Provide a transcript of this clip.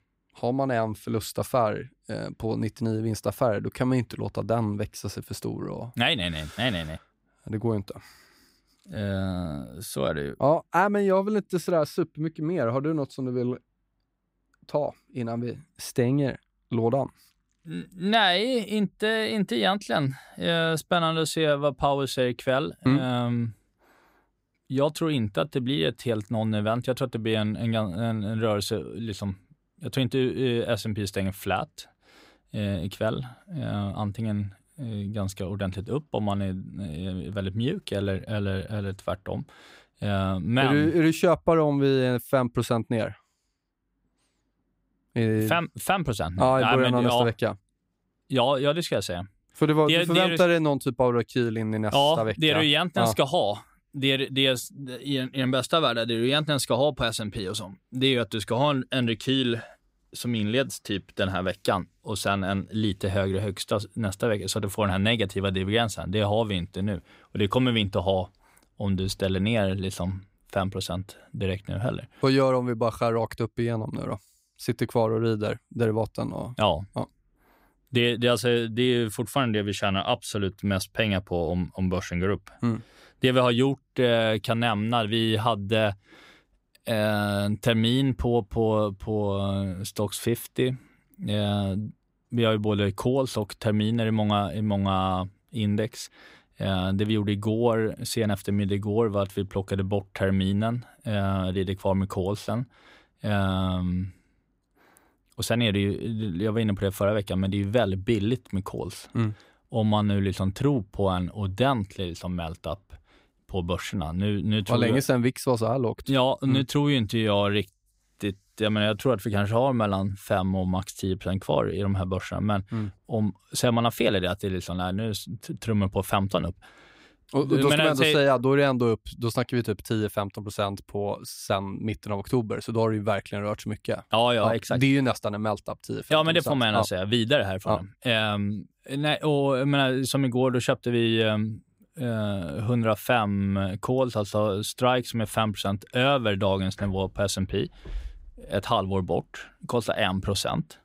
har man en förlustaffär eh, på 99 vinstaffärer, då kan man inte låta den växa sig för stor. Och... Nej, nej, nej, nej, nej, nej. Det går ju inte. Så är det ju. Ja, men jag vill inte sådär super mycket mer. Har du något som du vill ta innan vi stänger lådan? Nej, inte, inte egentligen. Spännande att se vad Power säger ikväll. Mm. Jag tror inte att det blir ett helt non event. Jag tror att det blir en, en, en rörelse, liksom. Jag tror inte S&P stänger flat ikväll. Antingen ganska ordentligt upp om man är väldigt mjuk eller, eller, eller tvärtom. Men är, du, är du köpare om vi är 5 ner? 5 Ja, det ska jag säga. För det var, det, Du förväntade dig någon typ av rekyl in i nästa ja, vecka? det du egentligen ja. ska ha i den bästa världen, det du egentligen ska ha på S&P och så, det är att du ska ha en, en rekyl som inleds typ den här veckan och sen en lite högre högsta nästa vecka, så att du får den här negativa divergensen. Det har vi inte nu. Och Det kommer vi inte att ha om du ställer ner liksom 5 direkt nu heller. Vad gör om vi bara skär rakt upp igenom nu? då? Sitter kvar och rider derivaten? Ja. ja. Det, det, är alltså, det är fortfarande det vi tjänar absolut mest pengar på om, om börsen går upp. Mm. Det vi har gjort kan nämna. Vi hade... Eh, termin på, på, på Stocks50. Eh, vi har ju både calls och terminer i många, i många index. Eh, det vi gjorde igår, sen eftermiddag igår, var att vi plockade bort terminen. Rider eh, kvar med callsen. Eh, och sen är det ju, jag var inne på det förra veckan, men det är ju väldigt billigt med calls. Mm. Om man nu liksom tror på en ordentlig liksom upp på börserna. Det var länge jag... sedan VIX var så här lågt. Ja, nu mm. tror ju inte jag riktigt... Jag, menar, jag tror att vi kanske har mellan 5 och max 10 kvar i de här börserna. Mm. Säger man fel i det, att det är liksom... Nu trummar trumman på 15 upp. Och då, då, men, man te... säga, då är det ändå upp... då snackar vi typ 10-15 på sen mitten av oktober. Så då har det ju verkligen rört sig mycket. Ja, ja, ja, exakt. Det är ju nästan en melt-up. 10-15%. Ja, men det får man gärna ja. säga vidare härifrån. Ja. Um, nej, och, menar, som igår, då köpte vi um, 105 calls, alltså strike som är 5 över dagens nivå på S&P ett halvår bort, kostar 1